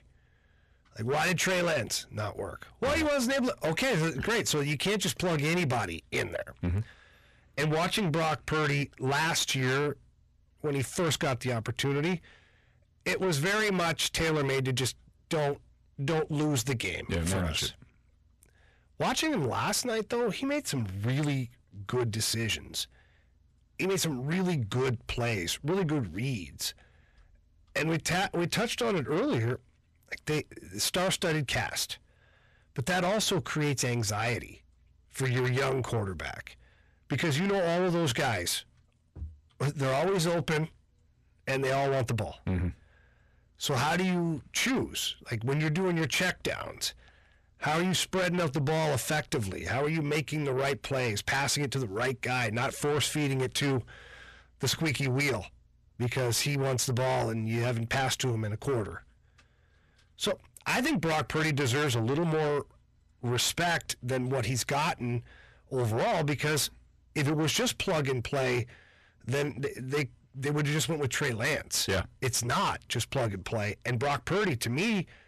like why did trey Lenz not work well he wasn't able to okay great so you can't just plug anybody in there mm-hmm. and watching brock purdy last year when he first got the opportunity it was very much tailor made to just don't don't lose the game yeah, for man, us. Shit. Watching him last night though, he made some really good decisions. He made some really good plays, really good reads. And we ta- we touched on it earlier, like they star-studded cast, but that also creates anxiety for your young quarterback because you know all of those guys they're always open and they all want the ball. Mm-hmm. So, how do you choose? Like when you're doing your checkdowns, how are you spreading out the ball effectively? How are you making the right plays, passing it to the right guy, not force feeding it to the squeaky wheel because he wants the ball and you haven't passed to him in a quarter? So, I think Brock Purdy deserves a little more respect than what he's gotten overall because if it was just plug and play, then they. They would have just went with Trey Lance. Yeah. It's not just plug and play. And Brock Purdy, to me,